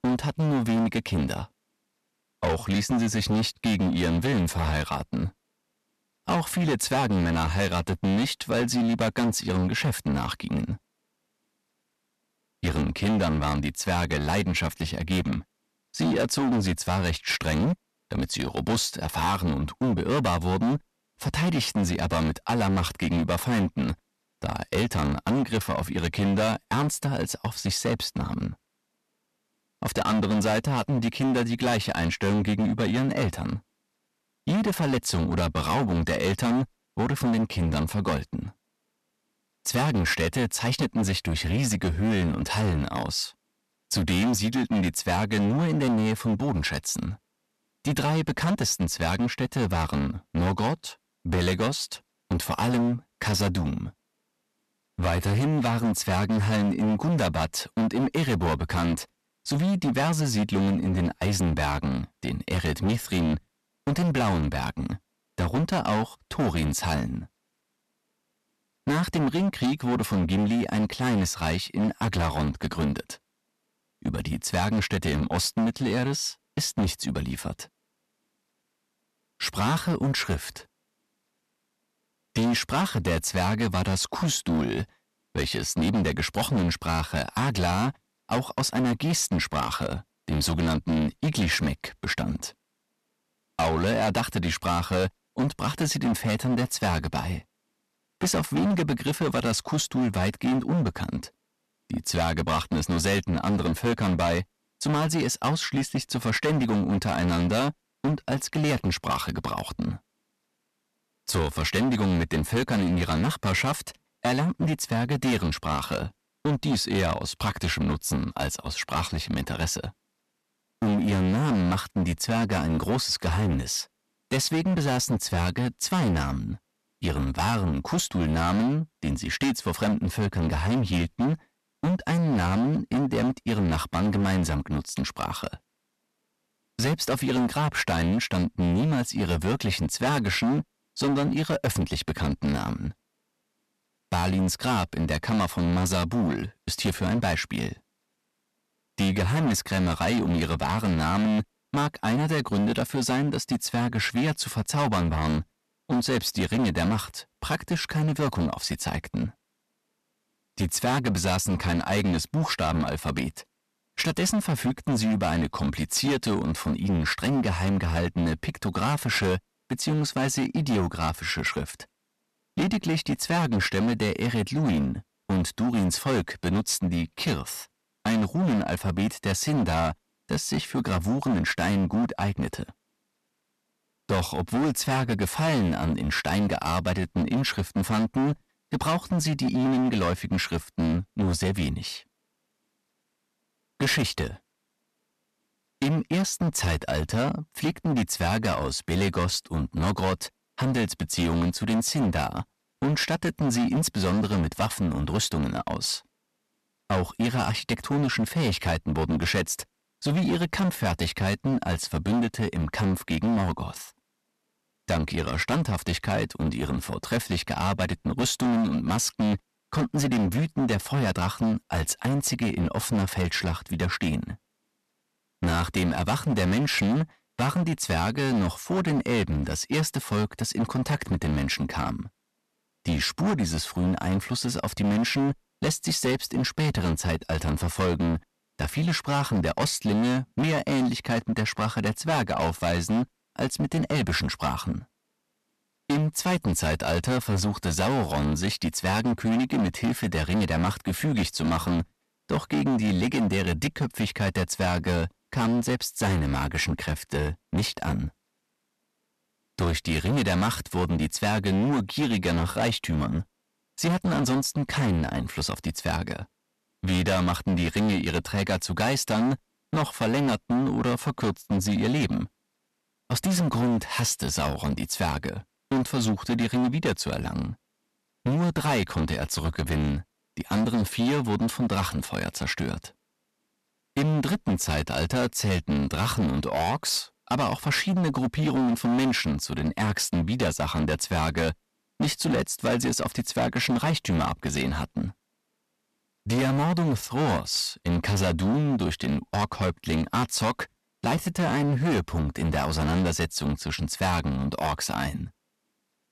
und hatten nur wenige Kinder. Auch ließen sie sich nicht gegen ihren Willen verheiraten. Auch viele Zwergenmänner heirateten nicht, weil sie lieber ganz ihren Geschäften nachgingen. Ihren Kindern waren die Zwerge leidenschaftlich ergeben. Sie erzogen sie zwar recht streng, damit sie robust, erfahren und unbeirrbar wurden, verteidigten sie aber mit aller Macht gegenüber Feinden, da Eltern Angriffe auf ihre Kinder ernster als auf sich selbst nahmen. Auf der anderen Seite hatten die Kinder die gleiche Einstellung gegenüber ihren Eltern. Jede Verletzung oder Beraubung der Eltern wurde von den Kindern vergolten. Zwergenstädte zeichneten sich durch riesige Höhlen und Hallen aus. Zudem siedelten die Zwerge nur in der Nähe von Bodenschätzen. Die drei bekanntesten Zwergenstädte waren Nogrod, Belegost und vor allem Kasadum. Weiterhin waren Zwergenhallen in Gundabad und im Erebor bekannt, sowie diverse Siedlungen in den Eisenbergen, den Ered Mithrin und den Blauen Bergen, darunter auch Thorins Hallen. Nach dem Ringkrieg wurde von Gimli ein kleines Reich in Aglarond gegründet. Über die Zwergenstädte im Osten Mittelerdes ist nichts überliefert. Sprache und Schrift. Die Sprache der Zwerge war das Kustul, welches neben der gesprochenen Sprache Aglar auch aus einer Gestensprache, dem sogenannten Iglischmeck, bestand. Aule erdachte die Sprache und brachte sie den Vätern der Zwerge bei. Bis auf wenige Begriffe war das Kustul weitgehend unbekannt. Die Zwerge brachten es nur selten anderen Völkern bei, zumal sie es ausschließlich zur Verständigung untereinander und als Gelehrtensprache gebrauchten. Zur Verständigung mit den Völkern in ihrer Nachbarschaft erlernten die Zwerge deren Sprache, und dies eher aus praktischem Nutzen als aus sprachlichem Interesse. Um ihren Namen machten die Zwerge ein großes Geheimnis, deswegen besaßen Zwerge zwei Namen, ihren wahren Kustulnamen, den sie stets vor fremden Völkern geheim hielten, und einen Namen, in der mit ihren Nachbarn gemeinsam genutzten Sprache. Selbst auf ihren Grabsteinen standen niemals ihre wirklichen zwergischen, sondern ihre öffentlich bekannten Namen. Balins Grab in der Kammer von Masabul ist hierfür ein Beispiel. Die Geheimniskrämerei um ihre wahren Namen mag einer der Gründe dafür sein, dass die Zwerge schwer zu verzaubern waren und selbst die Ringe der Macht praktisch keine Wirkung auf sie zeigten. Die Zwerge besaßen kein eigenes Buchstabenalphabet. Stattdessen verfügten sie über eine komplizierte und von ihnen streng geheim gehaltene piktografische bzw. ideografische Schrift. Lediglich die Zwergenstämme der Eredluin und Durins Volk benutzten die Kirth, ein Runenalphabet der Sindar, das sich für Gravuren in Stein gut eignete. Doch obwohl Zwerge Gefallen an in Stein gearbeiteten Inschriften fanden, gebrauchten sie die ihnen geläufigen Schriften nur sehr wenig. Geschichte Im ersten Zeitalter pflegten die Zwerge aus Belegost und Nogrod Handelsbeziehungen zu den Sindar und statteten sie insbesondere mit Waffen und Rüstungen aus. Auch ihre architektonischen Fähigkeiten wurden geschätzt, sowie ihre Kampffertigkeiten als Verbündete im Kampf gegen Morgoth. Dank ihrer Standhaftigkeit und ihren vortrefflich gearbeiteten Rüstungen und Masken konnten sie dem Wüten der Feuerdrachen als einzige in offener Feldschlacht widerstehen. Nach dem Erwachen der Menschen, waren die Zwerge noch vor den Elben das erste Volk, das in Kontakt mit den Menschen kam. Die Spur dieses frühen Einflusses auf die Menschen lässt sich selbst in späteren Zeitaltern verfolgen, da viele Sprachen der Ostlinge mehr Ähnlichkeit mit der Sprache der Zwerge aufweisen als mit den elbischen Sprachen. Im zweiten Zeitalter versuchte Sauron, sich die Zwergenkönige mit Hilfe der Ringe der Macht gefügig zu machen, doch gegen die legendäre Dickköpfigkeit der Zwerge, Kamen selbst seine magischen Kräfte nicht an. Durch die Ringe der Macht wurden die Zwerge nur gieriger nach Reichtümern. Sie hatten ansonsten keinen Einfluss auf die Zwerge. Weder machten die Ringe ihre Träger zu geistern, noch verlängerten oder verkürzten sie ihr Leben. Aus diesem Grund hasste Sauron die Zwerge und versuchte, die Ringe wieder zu erlangen. Nur drei konnte er zurückgewinnen, die anderen vier wurden von Drachenfeuer zerstört. Im dritten Zeitalter zählten Drachen und Orks, aber auch verschiedene Gruppierungen von Menschen zu den ärgsten Widersachern der Zwerge, nicht zuletzt, weil sie es auf die zwergischen Reichtümer abgesehen hatten. Die Ermordung Thrors in Kasadum durch den Orkhäuptling Azok leitete einen Höhepunkt in der Auseinandersetzung zwischen Zwergen und Orks ein.